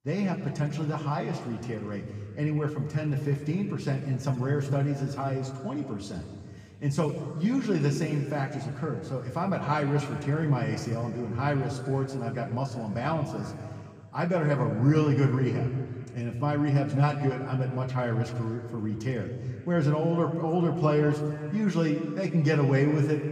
they have potentially the highest retail rate anywhere from 10 to 15 percent in some rare studies as high as 20 percent. And so usually the same factors occur. So if I'm at high risk for tearing my ACL, I'm doing high risk sports and I've got muscle imbalances, I better have a really good rehab. And if my rehab's not good, I'm at much higher risk for re tear. Whereas in older older players, usually they can get away with it